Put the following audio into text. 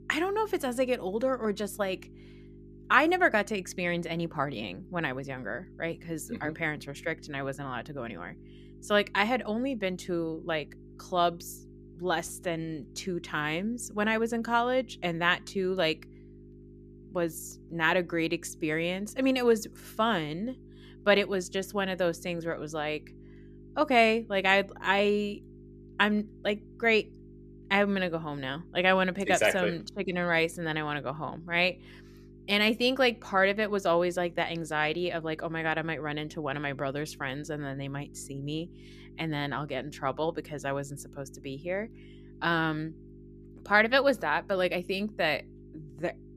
I don't know if it's as I get older or just like I never got to experience any partying when I was younger, right? Cuz mm-hmm. our parents were strict and I wasn't allowed to go anywhere. So like I had only been to like clubs less than 2 times when I was in college and that too like was not a great experience. I mean it was fun, but it was just one of those things where it was like okay, like I I I'm like great I'm going to go home now. Like I want to pick exactly. up some chicken and rice and then I want to go home, right? And I think like part of it was always like that anxiety of like, oh my god, I might run into one of my brother's friends and then they might see me and then I'll get in trouble because I wasn't supposed to be here. Um part of it was that, but like I think that